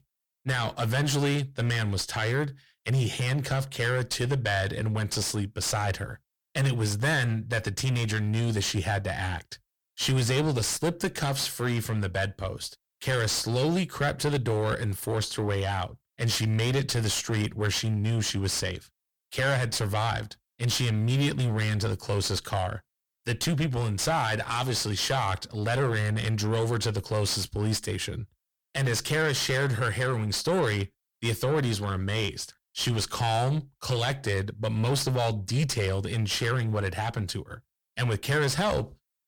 Now, eventually, the man was tired, and he handcuffed Kara to the bed and went to sleep beside her. And it was then that the teenager knew that she had to act. She was able to slip the cuffs free from the bedpost. Kara slowly crept to the door and forced her way out, and she made it to the street where she knew she was safe. Kara had survived, and she immediately ran to the closest car. The two people inside, obviously shocked, let her in and drove her to the closest police station. And as Kara shared her harrowing story, the authorities were amazed. She was calm, collected, but most of all, detailed in sharing what had happened to her. And with Kara's help,